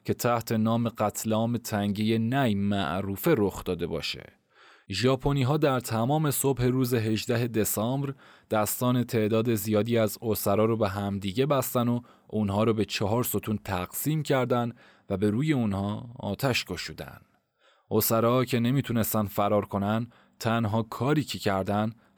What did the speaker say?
که تحت نام قتل عام تنگی نی معروفه رخ داده باشه. جاپونی ها در تمام صبح روز 18 دسامبر دستان تعداد زیادی از اوسرا رو به همدیگه بستن و اونها رو به چهار ستون تقسیم کردند و به روی اونها آتش گشودن. اوسرا که نمیتونستن فرار کنن تنها کاری که کردن